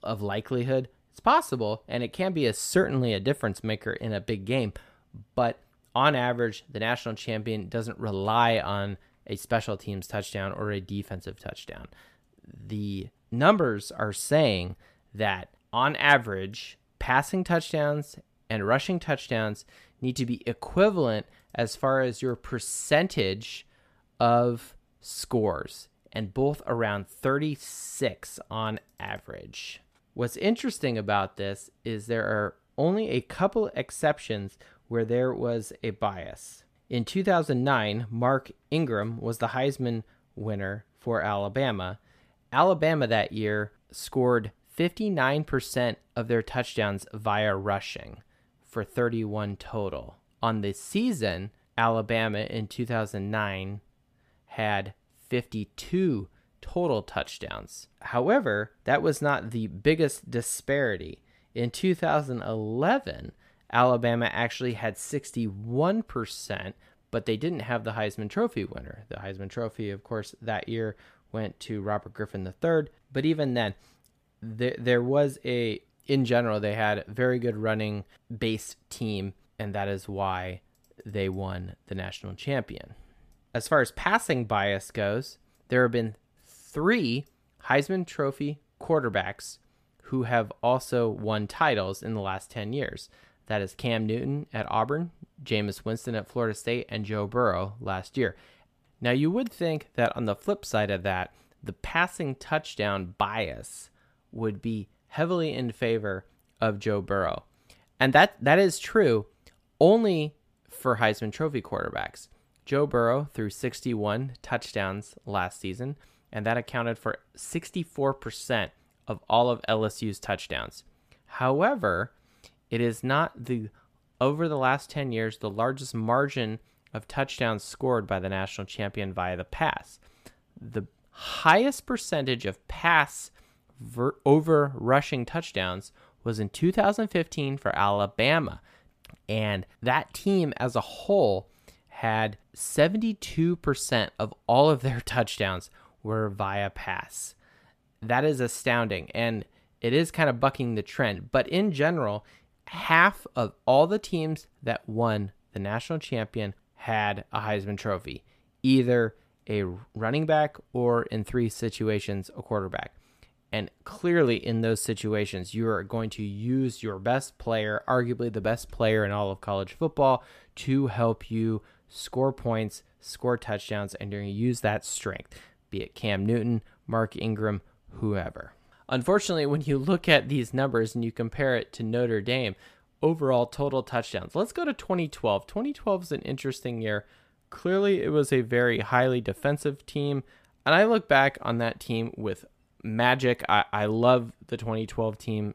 of likelihood. It's possible, and it can be a, certainly a difference maker in a big game. But on average, the national champion doesn't rely on a special teams touchdown or a defensive touchdown. The numbers are saying that on average, passing touchdowns and rushing touchdowns need to be equivalent. As far as your percentage of scores, and both around 36 on average. What's interesting about this is there are only a couple exceptions where there was a bias. In 2009, Mark Ingram was the Heisman winner for Alabama. Alabama that year scored 59% of their touchdowns via rushing for 31 total. On the season, Alabama in 2009 had 52 total touchdowns. However, that was not the biggest disparity. In 2011, Alabama actually had 61%, but they didn't have the Heisman Trophy winner. The Heisman Trophy, of course, that year went to Robert Griffin III. But even then, there was a, in general, they had a very good running base team. And that is why they won the national champion. As far as passing bias goes, there have been three Heisman Trophy quarterbacks who have also won titles in the last 10 years. That is Cam Newton at Auburn, Jameis Winston at Florida State, and Joe Burrow last year. Now you would think that on the flip side of that, the passing touchdown bias would be heavily in favor of Joe Burrow. And that, that is true only for Heisman Trophy quarterbacks. Joe Burrow threw 61 touchdowns last season, and that accounted for 64% of all of LSU's touchdowns. However, it is not the over the last 10 years the largest margin of touchdowns scored by the national champion via the pass. The highest percentage of pass ver, over rushing touchdowns was in 2015 for Alabama and that team as a whole had 72% of all of their touchdowns were via pass that is astounding and it is kind of bucking the trend but in general half of all the teams that won the national champion had a Heisman trophy either a running back or in three situations a quarterback and clearly in those situations you are going to use your best player arguably the best player in all of college football to help you score points score touchdowns and you're going to use that strength be it cam newton mark ingram whoever unfortunately when you look at these numbers and you compare it to notre dame overall total touchdowns let's go to 2012 2012 is an interesting year clearly it was a very highly defensive team and i look back on that team with Magic. I, I love the 2012 team